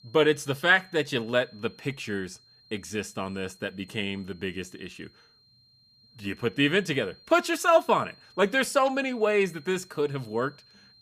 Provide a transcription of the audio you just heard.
but it's the fact that you let the pictures exist on this that became the biggest issue you put the event together put yourself on it like there's so many ways that this could have worked